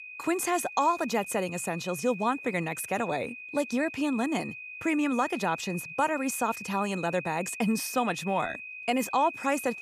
Quince has all the jet-setting essentials you'll want for your next getaway, like European linen, premium luggage options, buttery soft Italian leather bags, and so much more. And is all priced at